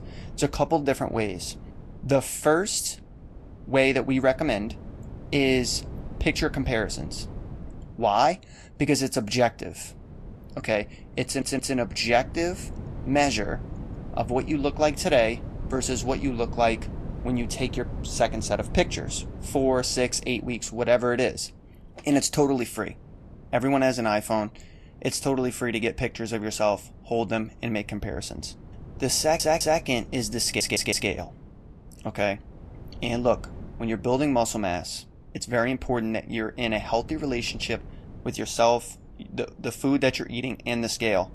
It's a couple of different ways. The first way that we recommend is picture comparisons. Why? Because it's objective. Okay. It's an objective measure of what you look like today versus what you look like when you take your second set of pictures, four, six, eight weeks, whatever it is. And it's totally free. Everyone has an iPhone. It's totally free to get pictures of yourself, hold them, and make comparisons. The second is the scale. Okay. And look, when you're building muscle mass, it's very important that you're in a healthy relationship with yourself, the, the food that you're eating, and the scale,